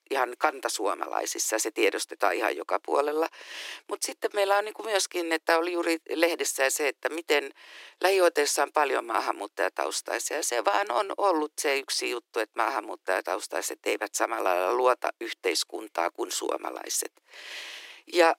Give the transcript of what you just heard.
Ihan suomalaisissa se tiedostetaan ihan joka puolella. Mutta sitten meillä on niinku myöskin, että oli juuri lehdessä se, että miten lähioiteissa on paljon maahanmuuttajataustaisia. Se vaan on ollut se yksi juttu, että maahanmuuttajataustaiset eivät samalla lailla luota yhteiskuntaa kuin suomalaiset. Ja